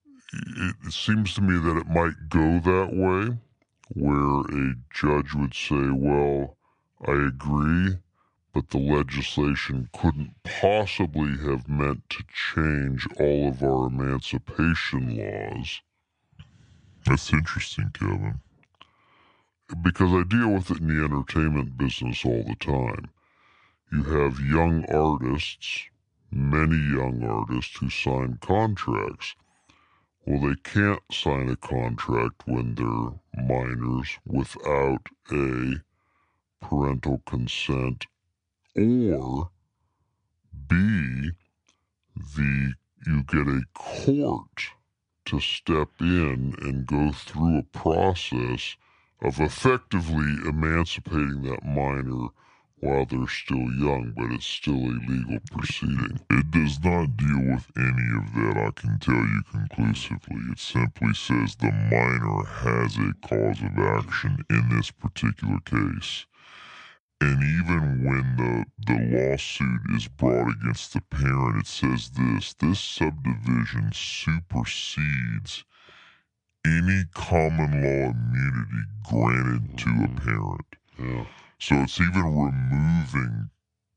it seems to me that it might go that way, where a judge would say, well, i agree, but the legislation couldn't possibly have meant to change all of our emancipation laws. That's interesting, Kevin. Because I deal with it in the entertainment business all the time. You have young artists, many young artists who sign contracts. Well, they can't sign a contract when they're minors without a parental consent or B the you get a court to step in and go through a process. Of effectively emancipating that minor while they're still young, but it's still a legal proceeding. It, it does not deal with any of that, I can tell you conclusively. Right. It simply says the minor has a cause of action in this particular case. And even when the, the lawsuit is brought against the parent, it says this this subdivision supersedes any common law immunity granted mm-hmm. to a parent. Yeah. So it's even removing